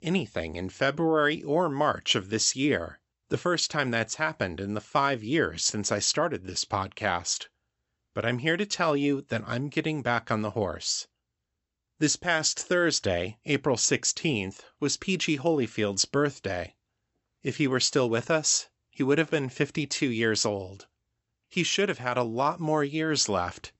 anything in February or March of this year, the first time that's happened in the five years since I started this podcast. But I'm here to tell you that I'm getting back on the horse. This past Thursday, April 16th, was P.G. Holyfield's birthday. If he were still with us, he would have been 52 years old. He should have had a lot more years left